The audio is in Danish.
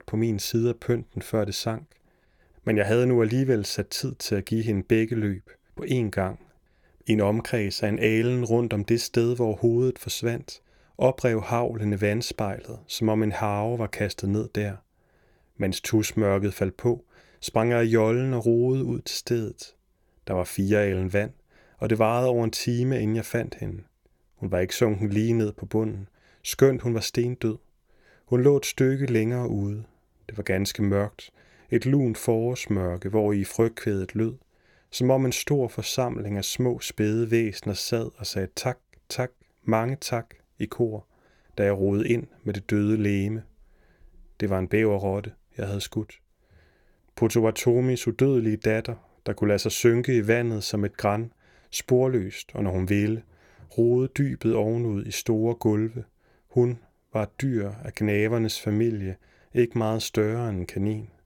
på min side af pynten, før det sank. Men jeg havde nu alligevel sat tid til at give hende begge løb på én gang. I en omkreds af en alen rundt om det sted, hvor hovedet forsvandt, oprev havlende vandspejlet, som om en have var kastet ned der. Mens tusmørket faldt på, sprang jeg jollen og roede ud til stedet, der var fire alen vand, og det varede over en time, inden jeg fandt hende. Hun var ikke sunken lige ned på bunden. Skønt, hun var stendød. Hun lå et stykke længere ude. Det var ganske mørkt. Et lunt forårsmørke, hvor i frygtkvædet lød. Som om en stor forsamling af små spæde væsner sad og sagde tak, tak, mange tak i kor, da jeg roede ind med det døde leme. Det var en bæverrotte, jeg havde skudt. Potowatomis udødelige datter der kunne lade sig synke i vandet som et græn, sporløst, og når hun ville, rode dybet ovenud i store gulve. Hun var et dyr af knavernes familie, ikke meget større end en kanin.